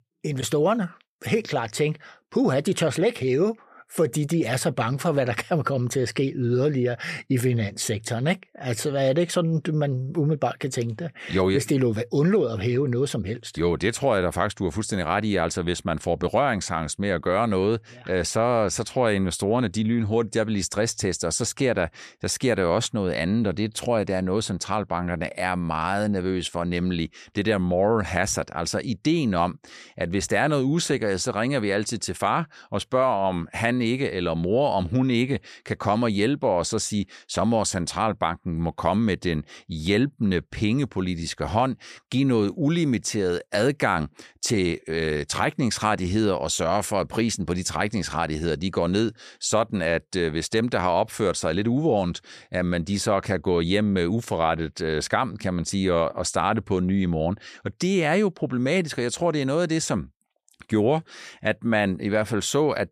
investorerne helt klart tænke, at de tør slet ikke hæve, fordi de er så bange for, hvad der kan komme til at ske yderligere i finanssektoren. Ikke? Altså, hvad er det ikke sådan, man umiddelbart kan tænke det? Jo, jeg... Hvis det er undlodet at hæve noget som helst. Jo, det tror jeg da faktisk, du har fuldstændig ret i. Altså, hvis man får berøringshans med at gøre noget, ja. øh, så, så tror jeg, at investorerne, de lyner hurtigt, der vil lige stressteste, og så sker der, der, sker der også noget andet, og det tror jeg, det er noget, centralbankerne er meget nervøse for, nemlig det der moral hazard, altså ideen om, at hvis der er noget usikkerhed, så ringer vi altid til far og spørger, om han ikke, eller mor, om hun ikke kan komme og hjælpe os og så sige, så må Centralbanken må komme med den hjælpende pengepolitiske hånd, give noget ulimiteret adgang til øh, trækningsrettigheder og sørge for, at prisen på de trækningsrettigheder de går ned, sådan at øh, hvis dem, der har opført sig er lidt uvurgt, at man, de så kan gå hjem med uforrettet øh, skam, kan man sige, og, og starte på en ny i morgen. Og det er jo problematisk, og jeg tror, det er noget af det, som gjorde, at man i hvert fald så, at